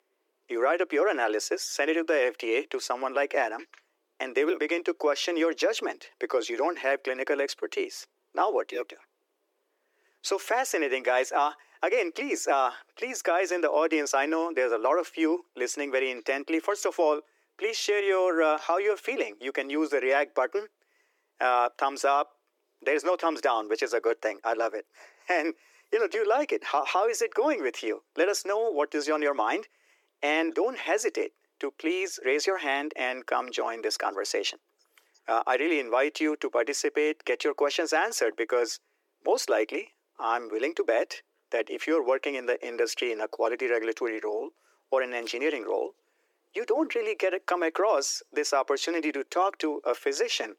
you write up your analysis, send it to the FDA to someone like Adam, and they will yep. begin to question your judgment because you don't have clinical expertise. Now, what do yep. you do? So fascinating, guys! Uh, again, please, uh, please, guys in the audience. I know there's a lot of you listening very intently. First of all, please share your, uh, how you're feeling. You can use the react button, uh, thumbs up. There's no thumbs down, which is a good thing. I love it. And you know, do you like it? How, how is it going with you? Let us know what is on your mind, and don't hesitate to please raise your hand and come join this conversation. Uh, I really invite you to participate, get your questions answered, because most likely. I'm willing to bet that if you're working in the industry in a quality regulatory role or an engineering role, you don't really get a, come across this opportunity to talk to a physician